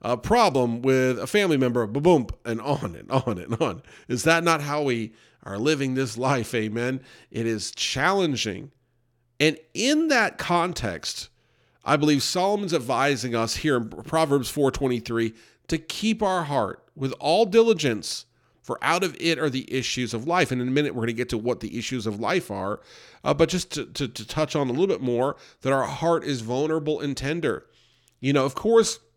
a uh, problem with a family member, boom, and on and on and on. Is that not how we are living this life? Amen. It is challenging, and in that context i believe solomon's advising us here in proverbs 423 to keep our heart with all diligence for out of it are the issues of life and in a minute we're going to get to what the issues of life are uh, but just to, to, to touch on a little bit more that our heart is vulnerable and tender you know of course